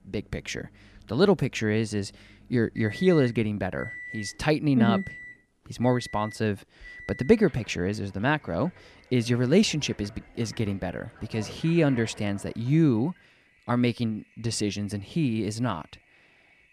big picture. The little picture is is your your heel is getting better. He's tightening mm-hmm. up, he's more responsive. But the bigger picture is is the macro is your relationship is is getting better because he understands that you are making decisions and he is not,